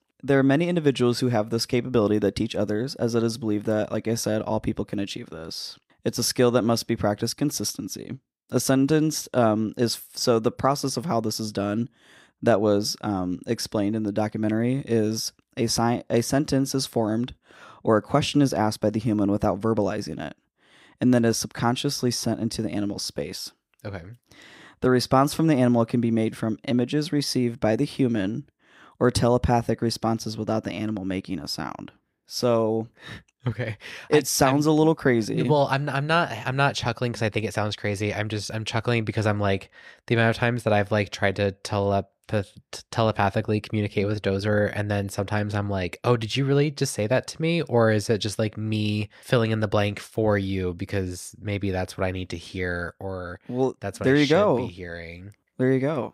there are many individuals who have this capability that teach others as it is believed that like i said all people can achieve this it's a skill that must be practiced consistency a sentence um, is so the process of how this is done that was um, explained in the documentary is a sci- a sentence is formed or a question is asked by the human without verbalizing it and then is subconsciously sent into the animal's space. Okay. The response from the animal can be made from images received by the human or telepathic responses without the animal making a sound. So Okay, it sounds I'm, a little crazy. Well, I'm I'm not I'm not chuckling because I think it sounds crazy. I'm just I'm chuckling because I'm like the amount of times that I've like tried to telepathically communicate with Dozer, and then sometimes I'm like, oh, did you really just say that to me, or is it just like me filling in the blank for you because maybe that's what I need to hear, or well, that's what there I you should go. be hearing. There you go.